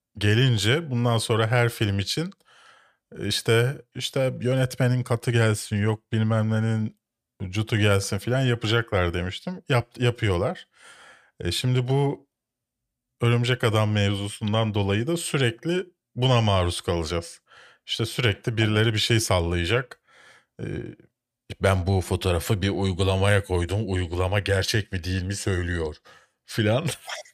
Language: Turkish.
gelince bundan sonra her film için işte işte yönetmenin katı gelsin yok nenin cütu gelsin filan yapacaklar demiştim yap yapıyorlar e şimdi bu örümcek adam mevzusundan dolayı da sürekli buna maruz kalacağız işte sürekli birileri bir şey sallayacak e, ben bu fotoğrafı bir uygulamaya koydum uygulama gerçek mi değil mi söylüyor filan